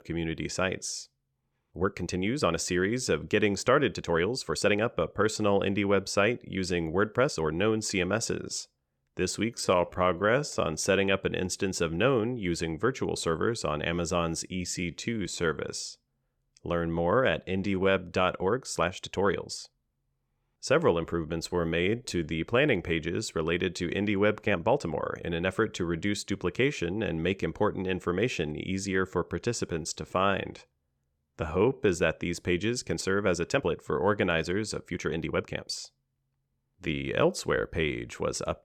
community sites. Work continues on a series of getting started tutorials for setting up a personal IndieWeb site using WordPress or known CMSs. This week saw progress on setting up an instance of known using virtual servers on Amazon's EC2 service. Learn more at indieweborg tutorials. Several improvements were made to the planning pages related to IndieWebcamp Baltimore in an effort to reduce duplication and make important information easier for participants to find. The hope is that these pages can serve as a template for organizers of future indie webcamps. The Elsewhere page was